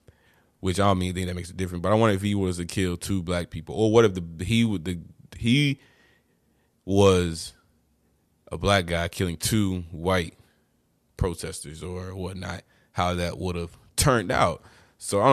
which I don't mean. I think that makes a difference, but I wonder if he was to kill two black people, or what if the he would, the he was a black guy killing two white protesters, or whatnot? How that would have turned out? So I